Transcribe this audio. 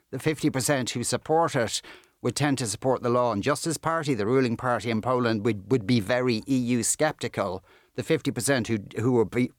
The 50% who support it would tend to support the Law and Justice Party. The ruling party in Poland would, would be very EU sceptical. The 50% who, who would be